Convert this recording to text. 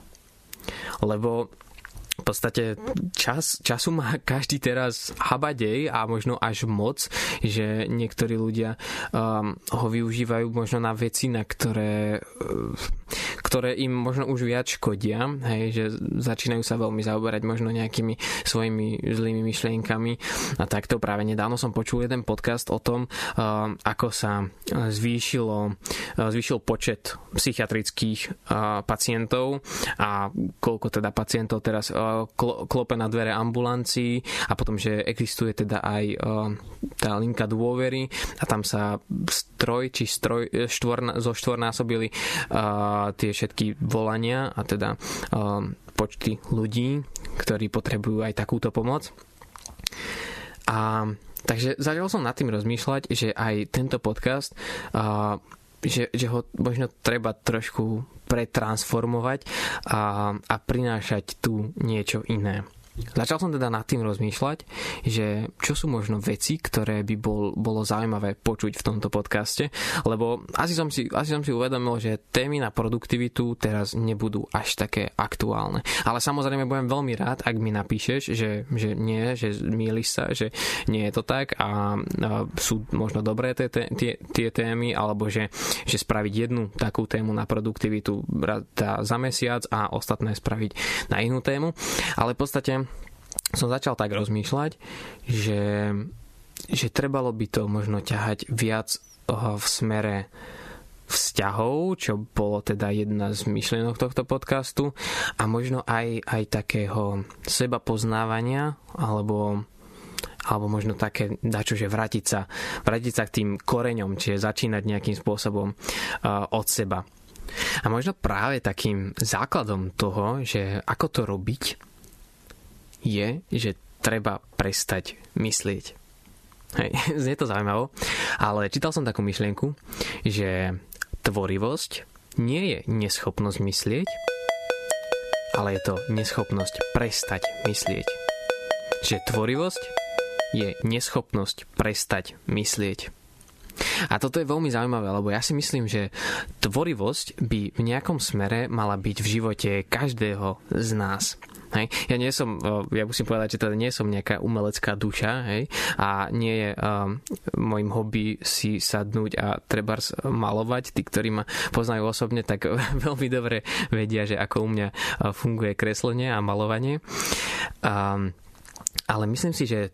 lebo v podstate čas času má každý teraz habadej a možno až moc že niektorí ľudia um, ho využívajú možno na veci na ktoré um, ktoré im možno už viac škodia, hej, že začínajú sa veľmi zaoberať možno nejakými svojimi zlými myšlienkami. A takto práve nedávno som počul jeden podcast o tom, ako sa zvýšil počet psychiatrických pacientov a koľko teda pacientov teraz klope na dvere ambulancii a potom, že existuje teda aj tá linka dôvery a tam sa stroj či stroj štvor, zo štvor násobili, uh, tie všetky volania a teda um, počty ľudí, ktorí potrebujú aj takúto pomoc. A, takže začal som nad tým rozmýšľať, že aj tento podcast, uh, že, že, ho možno treba trošku pretransformovať uh, a prinášať tu niečo iné. Začal som teda nad tým rozmýšľať, že čo sú možno veci, ktoré by bol, bolo zaujímavé počuť v tomto podcaste, lebo asi som si, asi som si uvedomil, že témy na produktivitu teraz nebudú až také aktuálne. Ale samozrejme, budem veľmi rád, ak mi napíšeš, že, že nie, že zmýli sa, že nie je to tak a sú možno dobré tie, tie, tie témy, alebo že, že spraviť jednu takú tému na produktivitu za mesiac a ostatné spraviť na inú tému, ale v podstate.. Som začal tak rozmýšľať, že, že trebalo by to možno ťahať viac v smere vzťahov, čo bolo teda jedna z myšlienok tohto podcastu, a možno aj, aj takého seba poznávania, alebo, alebo možno také daču, že vrátiť sa, vrátiť sa k tým koreňom, čiže začínať nejakým spôsobom od seba. A možno práve takým základom toho, že ako to robiť je, že treba prestať myslieť. Hej. Je to zaujímavé, ale čítal som takú myšlienku, že tvorivosť nie je neschopnosť myslieť, ale je to neschopnosť prestať myslieť. Že tvorivosť je neschopnosť prestať myslieť. A toto je veľmi zaujímavé, lebo ja si myslím, že tvorivosť by v nejakom smere mala byť v živote každého z nás. Hej. Ja nie som, ja musím povedať, že teda nie som nejaká umelecká duša. Hej, a nie je mojím um, hobby si sadnúť a treba malovať tí, ktorí ma poznajú osobne, tak veľmi dobre vedia, že ako u mňa funguje kreslenie a malovanie. Um, ale myslím si, že